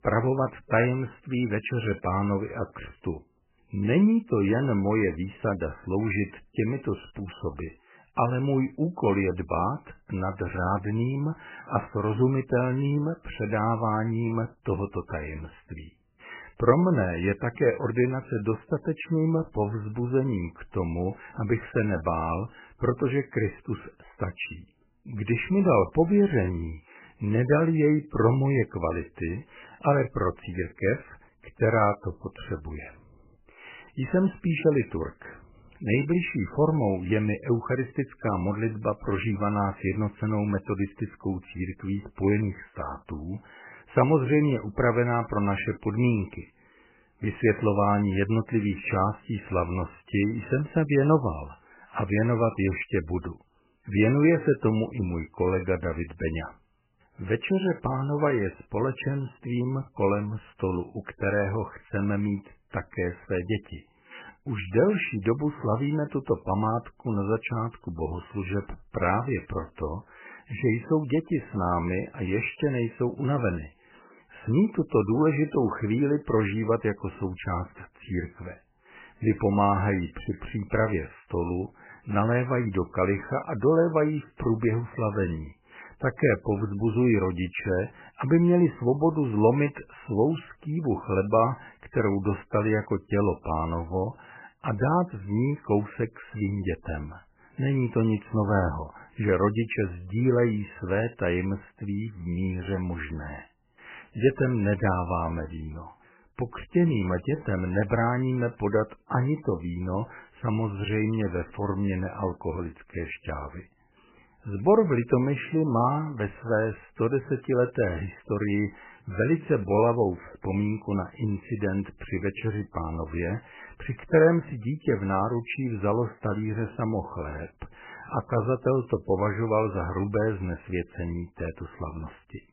tajemství večeře pánovi a křtu. Není to jen moje výsada sloužit těmito způsoby, ale můj úkol je dbát nad řádným a srozumitelným předáváním tohoto tajemství. Pro mne je také ordinace dostatečným povzbuzením k tomu, abych se nebál, protože Kristus stačí. Když mi dal pověření, nedal jej pro moje kvality, ale pro církev, která to potřebuje. Jsem spíše liturg. Nejbližší formou je mi eucharistická modlitba prožívaná s jednocenou metodistickou církví Spojených států, samozřejmě upravená pro naše podmínky. Vysvětlování jednotlivých částí slavnosti jsem se věnoval a věnovat ještě budu. Věnuje se tomu i můj kolega David Beňa. Večeře pánova je společenstvím kolem stolu, u kterého chceme mít také své děti. Už delší dobu slavíme tuto památku na začátku bohoslužeb právě proto, že jsou děti s námi a ještě nejsou unaveny. Smí tuto důležitou chvíli prožívat jako součást církve vypomáhají při přípravě stolu, nalévají do kalicha a dolévají v průběhu slavení. Také povzbuzují rodiče, aby měli svobodu zlomit svou skývu chleba, kterou dostali jako tělo pánovo, a dát z ní kousek svým dětem. Není to nic nového, že rodiče sdílejí své tajemství v míře možné. Dětem nedáváme víno, pokřtěným dětem nebráníme podat ani to víno, samozřejmě ve formě nealkoholické šťávy. Zbor v Litomyšli má ve své 110 leté historii velice bolavou vzpomínku na incident při večeři pánově, při kterém si dítě v náručí vzalo z talíře samo chléb, a kazatel to považoval za hrubé znesvěcení této slavnosti.